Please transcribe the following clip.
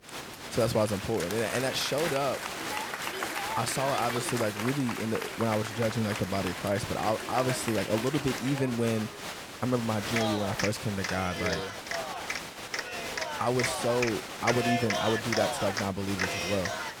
so that's why it's important and, and that showed up i saw it obviously like really in the when i was judging like the body of christ but I, obviously like a little bit even when i remember my junior year when i first came to god yeah. like i was so i would even i would do that to like non-believers as well